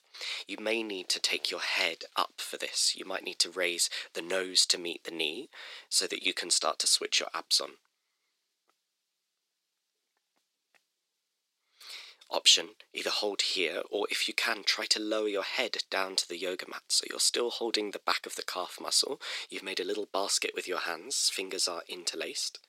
You may need to take your head up for this. You might need to raise the nose to meet the knee so that you can start to switch your abs on. Option either hold here or if you can, try to lower your head down to the yoga mat. So you're still holding the back of the calf muscle. You've made a little basket with your hands, fingers are interlaced,